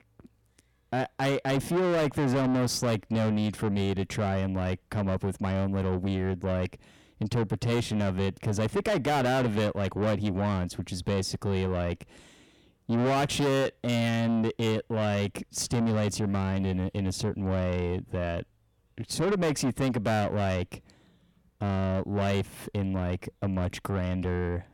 I, I feel like there's almost like no need for me to try and like come up with my own little weird like interpretation of it because I think I got out of it like what he wants, which is basically like you watch it and it like stimulates your mind in a, in a certain way that it sort of makes you think about like uh, life in like a much grander